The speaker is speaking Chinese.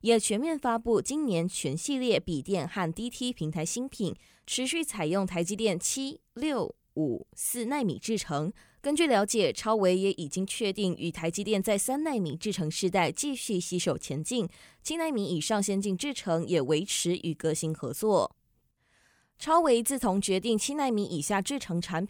也全面发布今年全系列笔电和 D T 平台新品，持续采用台积电七六五四奈米制程。根据了解，超维也已经确定与台积电在三奈米制程时代继续携手前进，七奈米以上先进制程也维持与革新合作。超维自从决定七纳米以下制成产